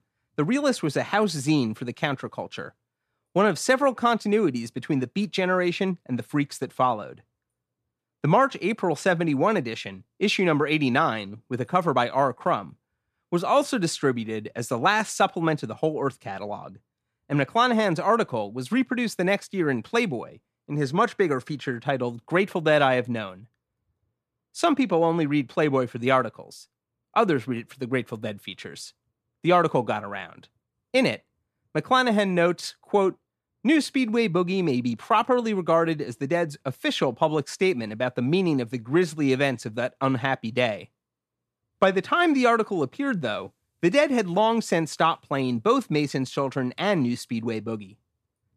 The Realist was a house zine for the counterculture, one of several continuities between the beat generation and the freaks that followed. The March-April 71 edition, issue number 89, with a cover by R. Crumb, was also distributed as the last supplement to the whole Earth catalog, and McClonahan's article was reproduced the next year in Playboy in his much bigger feature titled Grateful Dead I Have Known. Some people only read Playboy for the articles. Others read it for the Grateful Dead features. The article got around. In it, McClanahan notes, quote, New Speedway Boogie may be properly regarded as the Dead's official public statement about the meaning of the grisly events of that unhappy day. By the time the article appeared, though, the Dead had long since stopped playing both Mason's Children and New Speedway Boogie.